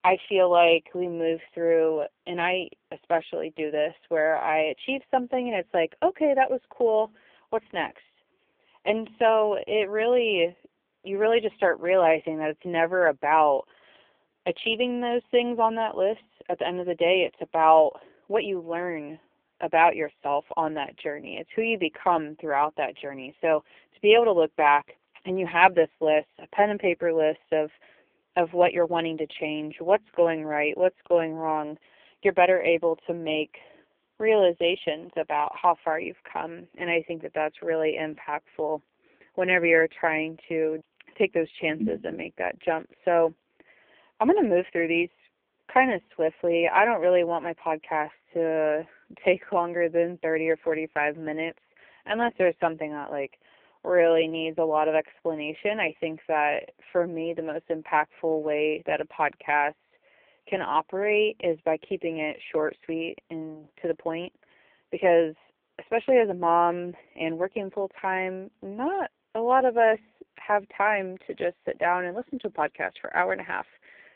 I feel like we move through, and I especially do this where I achieve something and it's like, okay, that was cool. What's next? And so it really, you really just start realizing that it's never about achieving those things on that list. At the end of the day, it's about what you learn about yourself on that journey. It's who you become throughout that journey. So to be able to look back and you have this list, a pen and paper list of, of what you're wanting to change, what's going right, what's going wrong, you're better able to make realizations about how far you've come. And I think that that's really impactful whenever you're trying to take those chances and make that jump. So I'm going to move through these kind of swiftly. I don't really want my podcast to take longer than 30 or 45 minutes, unless there's something that, like, really needs a lot of explanation i think that for me the most impactful way that a podcast can operate is by keeping it short sweet and to the point because especially as a mom and working full-time not a lot of us have time to just sit down and listen to a podcast for an hour and a half